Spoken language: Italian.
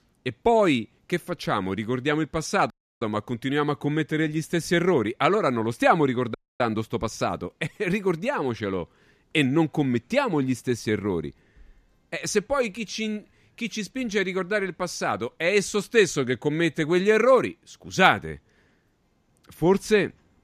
E poi che facciamo? Ricordiamo il passato ma continuiamo a commettere gli stessi errori? Allora non lo stiamo ricordando sto passato. Eh, ricordiamocelo. E non commettiamo gli stessi errori. Eh, se poi chi ci, chi ci spinge a ricordare il passato è esso stesso che commette quegli errori, scusate, forse